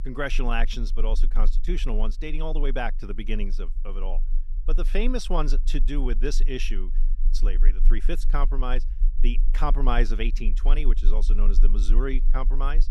congressional actions, but also constitutional ones, dating all the way back to the beginnings of, of it all. But the famous ones to do with this issue slavery, the Three Fifths Compromise, the Compromise of 1820, which is also known as the Missouri Compromise,